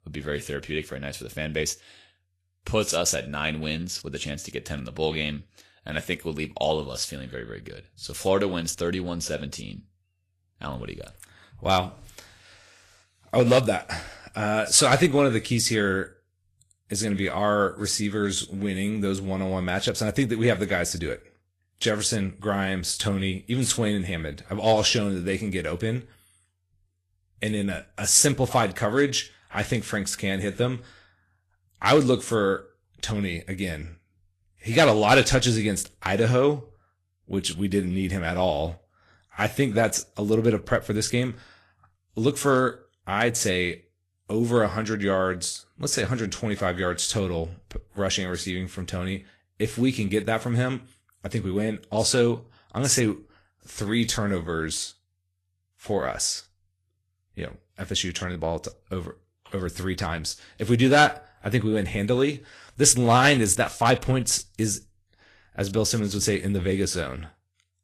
would be very therapeutic, very nice for the fan base. Puts us at nine wins with a chance to get 10 in the bowl game. And I think it will leave all of us feeling very, very good. So Florida wins 31-17. Alan, what do you got? Wow. I would love that. Uh, so I think one of the keys here is going to be our receivers winning those one-on-one matchups. And I think that we have the guys to do it. Jefferson, Grimes, Tony, even Swain and Hammond have all shown that they can get open. And in a, a simplified coverage, I think Franks can hit them. I would look for Tony again. He got a lot of touches against Idaho, which we didn't need him at all. I think that's a little bit of prep for this game. Look for I'd say over 100 yards, let's say 125 yards total rushing and receiving from Tony. If we can get that from him, I think we win. Also, I'm going to say three turnovers for us. You know, FSU turning the ball to over over three times. If we do that, i think we win handily this line is that five points is as bill simmons would say in the vegas zone